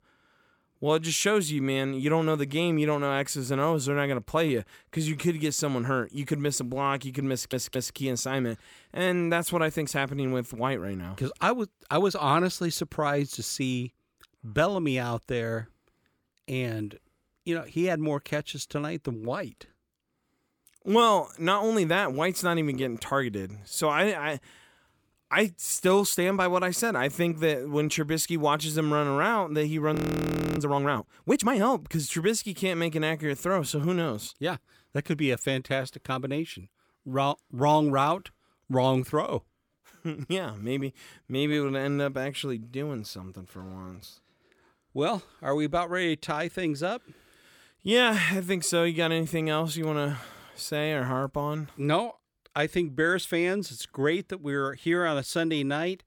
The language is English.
Well, it just shows you, man, you don't know the game. You don't know X's and O's. They're not going to play you because you could get someone hurt. You could miss a block. You could miss a key assignment. And that's what I think's happening with White right now. Because I was, I was honestly surprised to see Bellamy out there. And, you know, he had more catches tonight than White. Well, not only that, White's not even getting targeted. So I, I, I still stand by what I said. I think that when Trubisky watches him run a route, that he runs the wrong route, which might help because Trubisky can't make an accurate throw. So who knows? Yeah, that could be a fantastic combination. R- wrong route, wrong throw. yeah, maybe, maybe it would end up actually doing something for once. Well, are we about ready to tie things up? Yeah, I think so. You got anything else you want to? Say or harp on? No, I think Bears fans, it's great that we're here on a Sunday night